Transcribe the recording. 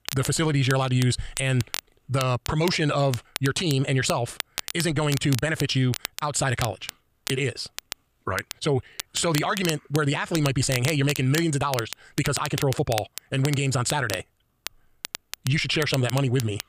the facilities you're allowed to use and the promotion of your team and yourself isn't going to benefit you outside of college it is right so so the argument where the athlete might be saying hey you're making millions of dollars because i can throw a football and win games on saturday you should share some of that money with me